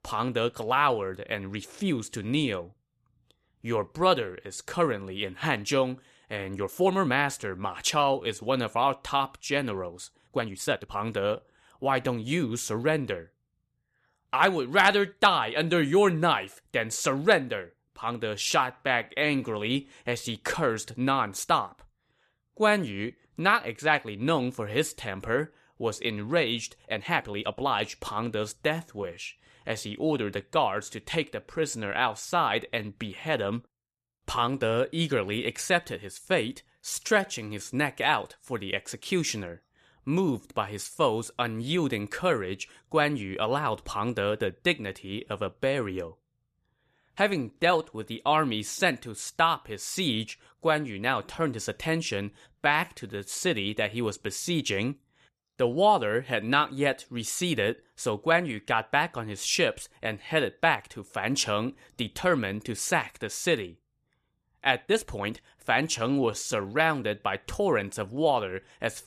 Pang de glowered and refused to kneel. Your brother is currently in Hanzhong, and your former master Ma Chao is one of our top generals, Guan Yu said to Pang De. Why don't you surrender? I would rather die under your knife than surrender, Pang De shot back angrily as he cursed non-stop. Guan Yu, not exactly known for his temper, was enraged and happily obliged Pang De's death wish. As he ordered the guards to take the prisoner outside and behead him, Pang de eagerly accepted his fate, stretching his neck out for the executioner. Moved by his foe's unyielding courage, Guan Yu allowed Pang De the dignity of a burial. Having dealt with the army sent to stop his siege, Guan Yu now turned his attention back to the city that he was besieging. The water had not yet receded, so Guan Yu got back on his ships and headed back to Fan Cheng, determined to sack the city. At this point, Fan Cheng was surrounded by torrents of water as